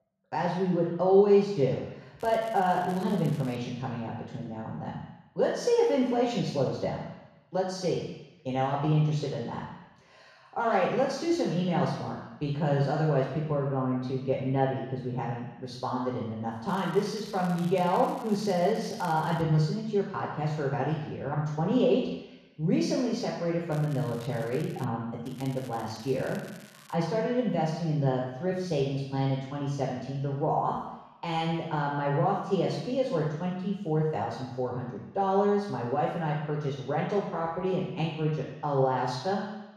As we would always do. But a uh, lot of information coming out between now and then. Let's see if inflation slows down. Let's see. You know, I'll be interested in that. All right, let's do some emails, Mark, because otherwise people are going to get nutty because we haven't responded in enough time. This is from Miguel, who says, uh, I've been listening to your podcast for about a year. I'm 28, recently separated from the military um, at the end of last year. I started investing in the Thrift Savings Plan in 2017, the Roth, and uh, my Roth TSP is worth $24,400. My wife and I purchased rental property in Anchorage, Alaska.